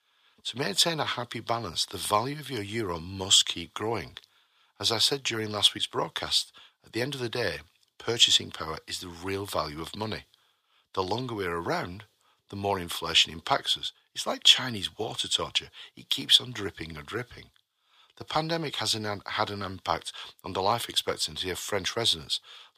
To maintain a happy balance, the value of your euro must keep growing. As I said during last week's broadcast, at the end of the day purchasing power is the real value of money. the longer we are around, the more inflation impacts us. it's like chinese water torture. it keeps on dripping and dripping. the pandemic has an, had an impact on the life expectancy of french residents.